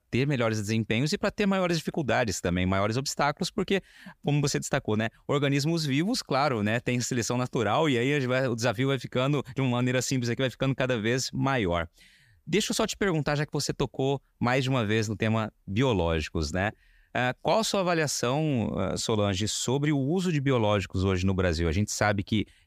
ter melhores desempenhos e para ter maiores dificuldades também, maiores obstáculos, porque, como você destacou, né? Organismos vivos, claro, né? Tem seleção natural e aí o desafio vai ficando, de uma maneira simples aqui, é vai ficando cada vez maior. Deixa eu só te perguntar, já que você tocou mais de uma vez no tema biológicos, né? Uh, qual a sua avaliação, Solange, sobre o uso de biológicos hoje no Brasil? A gente sabe que